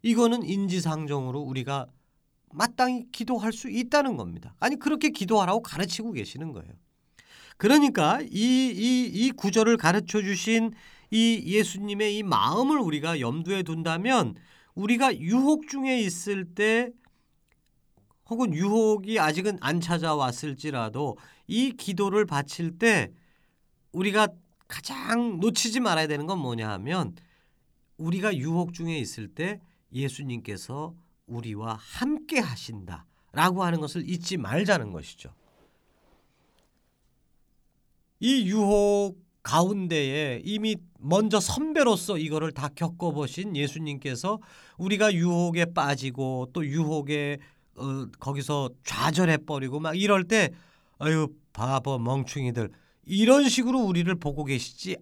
이거는 인지상정으로 우리가 마땅히 기도할 수 있다는 겁니다. 아니 그렇게 기도하라고 가르치고 계시는 거예요. 그러니까, 이, 이, 이 구절을 가르쳐 주신 이 예수님의 이 마음을 우리가 염두에 둔다면, 우리가 유혹 중에 있을 때, 혹은 유혹이 아직은 안 찾아왔을지라도, 이 기도를 바칠 때, 우리가 가장 놓치지 말아야 되는 건 뭐냐 하면, 우리가 유혹 중에 있을 때 예수님께서 우리와 함께 하신다. 라고 하는 것을 잊지 말자는 것이죠. 이 유혹 가운데에 이미 먼저 선배로서 이거를 다 겪어보신 예수님께서 우리가 유혹에 빠지고 또 유혹에 어, 거기서 좌절해버리고 막 이럴 때 아유 바보 멍충이들 이런 식으로 우리를 보고 계시지